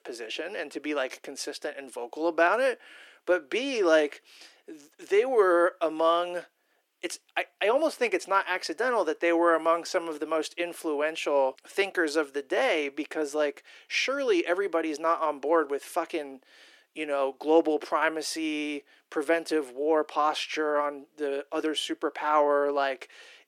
position and to be like consistent and vocal about it. But B, like they were among it's I, I almost think it's not accidental that they were among some of the most influential thinkers of the day, because like surely everybody's not on board with fucking, you know, global primacy, preventive war posture on the other superpower. Like